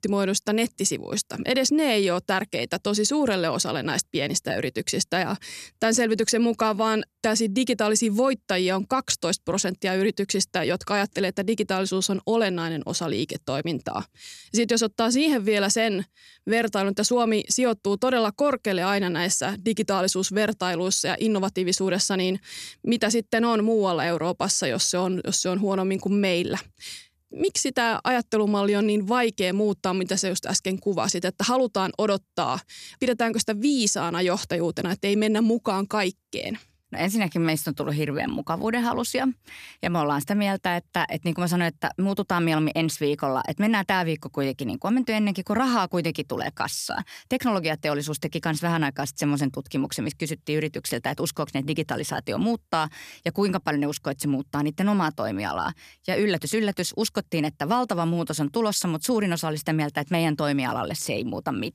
nettisivuista. Edes ne ei ole tärkeitä tosi suurelle osalle näistä pienistä yrityksistä. Ja tämän selvityksen mukaan vaan tämmöisiä digitaalisia voittajia on 12 prosenttia yrityksistä, jotka ajattelee, että digitaalisuus on olennainen osa Liiketoimintaa. Sitten jos ottaa siihen vielä sen vertailun, että Suomi sijoittuu todella korkealle aina näissä digitaalisuusvertailuissa ja innovatiivisuudessa, niin mitä sitten on muualla Euroopassa, jos se on, jos se on huonommin kuin meillä? Miksi tämä ajattelumalli on niin vaikea muuttaa, mitä se just äsken kuvasit, että halutaan odottaa? Pidetäänkö sitä viisaana johtajuutena, että ei mennä mukaan kaikkeen? No ensinnäkin meistä on tullut hirveän mukavuuden halusia. ja me ollaan sitä mieltä, että, että niin kuin mä sanoin, että muututaan mieluummin ensi viikolla. Että mennään tämä viikko kuitenkin niin kuin on menty ennenkin, kun rahaa kuitenkin tulee kassaan. Teknologiateollisuus teki myös vähän aikaa sitten semmoisen tutkimuksen, missä kysyttiin yrityksiltä, että uskoiko ne digitalisaatio muuttaa ja kuinka paljon ne uskoivat, että se muuttaa niiden omaa toimialaa. Ja yllätys, yllätys, uskottiin, että valtava muutos on tulossa, mutta suurin osa oli sitä mieltä, että meidän toimialalle se ei muuta